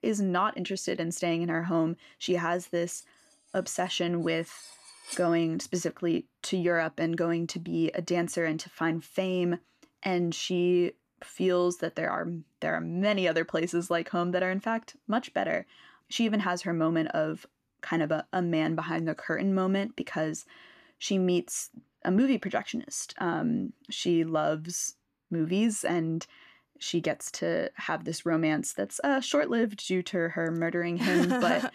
is not interested in staying in her home. She has this obsession with, going specifically to europe and going to be a dancer and to find fame and she feels that there are there are many other places like home that are in fact much better she even has her moment of kind of a, a man behind the curtain moment because she meets a movie projectionist um, she loves movies and she gets to have this romance that's uh, short lived due to her murdering him, but